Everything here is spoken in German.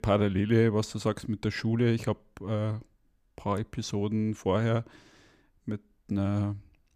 Parallele, was du sagst mit der Schule. Ich habe ein äh, paar Episoden vorher mit, einer,